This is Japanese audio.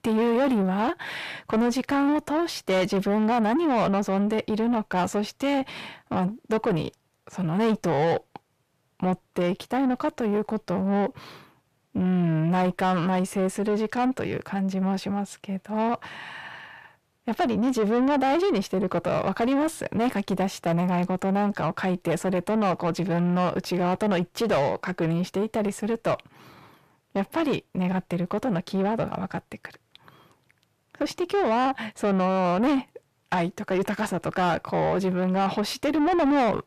ていうよりはこの時間を通して自分が何を望んでいるのかそして、まあ、どこにそのね意図を持っていきたいのかということをうん、内観内省する時間という感じもしますけどやっぱりね自分が大事にしてることは分かりますよね書き出した願い事なんかを書いてそれとのこう自分の内側との一致度を確認していたりするとやっぱり願っっててるることのキーワーワドが分かってくるそして今日はそのね愛とか豊かさとかこう自分が欲してるものも